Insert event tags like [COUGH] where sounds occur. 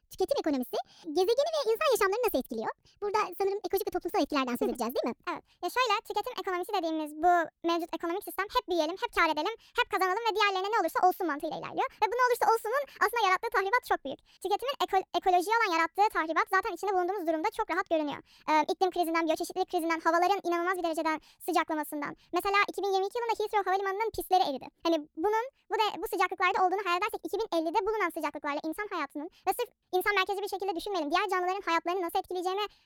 tüketim ekonomisi gezegeni ve insan yaşamlarını nasıl etkiliyor? Burada sanırım ekolojik ve toplumsal etkilerden söz edeceğiz, değil mi? [LAUGHS] evet. Ya şöyle, tüketim ekonomisi dediğimiz bu mevcut ekonomik sistem, hep büyüyelim, hep kar edelim, hep kazanalım ve diğerlerine ne olursa olsun mantığıyla ilerliyor. Ve bu ne olursa olsunun aslında yarattığı tahribat çok büyük. Tüketimin eko- ekolojiye olan yarattığı tahribat zaten içinde bulunduğumuz durumda çok rahat görünüyor. Ee, i̇klim krizinden, biyoçeşitlilik krizinden, havaların inanılmaz bir dereceden sıcaklamasından. Mesela 2022 yılında Heathrow Havalimanı'nın pisleri eridi. Hani bunun bu da, bu sıcaklıklarda olduğunu hayal edersek 2050'de bulunan sıcaklıklarla insan hayatının ve sırf insan merkezi bir şekilde düşünmeyelim diğer canlıların hayatlarını nasıl etkileyeceğini